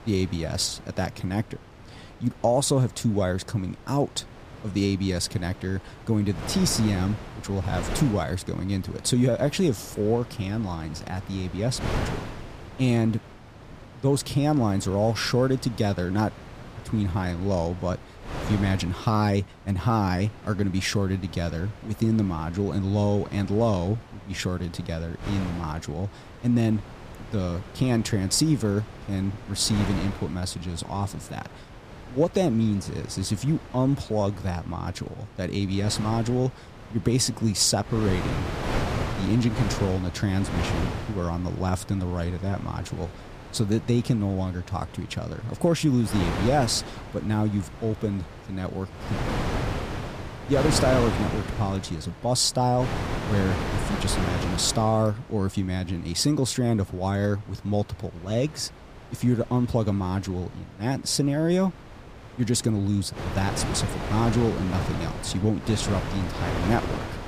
the abs at that connector you'd also have two wires coming out of the abs connector going to the tcm which will have two wires going into it so you actually have four can lines at the abs module and those CAN lines are all shorted together, not between high and low, but if you imagine high and high are going to be shorted together within the module, and low and low would be shorted together in the module, and then the CAN transceiver can receive and input messages off of that. What that means is, is if you unplug that module, that ABS module, you're basically separating the engine control and the transmission, who are on the left and the right of that module. So, that they can no longer talk to each other. Of course, you lose the ABS, but now you've opened the network completely. The other style of network topology is a bus style, where if you just imagine a star or if you imagine a single strand of wire with multiple legs, if you were to unplug a module in that scenario, you're just gonna lose that specific module and nothing else. You won't disrupt the entire network.